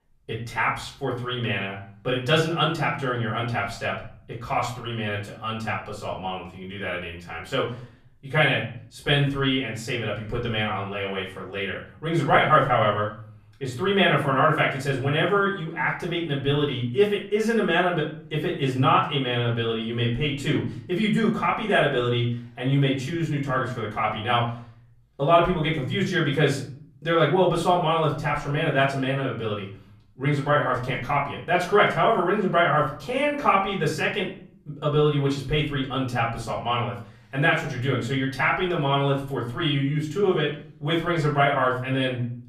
it taps for three mana, but it doesn't untap during your untap step. It costs three mana to untap basalt monolith. You can do that at any time. So you kinda spend three and save it up. You put the mana on layaway for later. Rings of Brighthearth, however, is three mana for an artifact. It says whenever you activate an ability, if it isn't a mana if it is not a mana ability, you may pay two. If you do, copy that ability and you may choose new targets for the copy. Now, a lot of people get confused here because they're like, well, Basalt Monolith taps for mana, that's a mana ability. Rings of Brighthearth can't copy it. That's correct. However, Rings of Brighthearth can copy the second ability, which is pay three, untap Basalt Monolith. And that's what you're doing. So you're tapping the Monolith for three. You use two of it with Rings of Brighthearth, and then